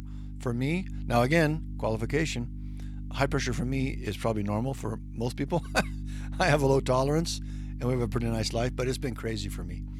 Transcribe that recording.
for me. Now, again, qualification high pressure for me is probably normal for most people. I have a low tolerance, and we have a pretty nice life. But it's been crazy for me.